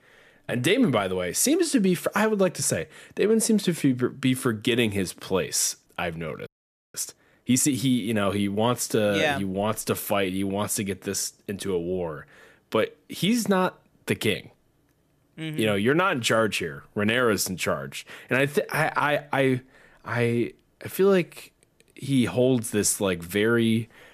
and Damon, by the way, seems to be. For, I would like to say Damon seems to be forgetting his place. I've noticed he see he you know he wants to yeah. he wants to fight he wants to get this into a war, but he's not the king. You know, you're not in charge here. Renner is in charge, and I, th- I, I, I, I feel like he holds this like very